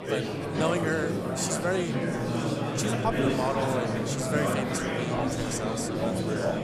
But knowing her, she's very, she's a popular model and she's very famous for being on Terrace House. So that's where her